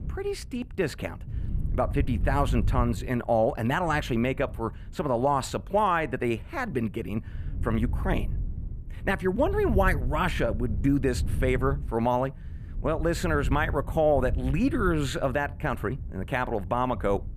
pretty steep discount. About 50,000 tons in all, and that'll actually make up for some of the lost supply that they had been getting from Ukraine. Now, if you're wondering why Russia would do this favor for Mali, well, listeners might recall that leaders of that country, in the capital of Bamako,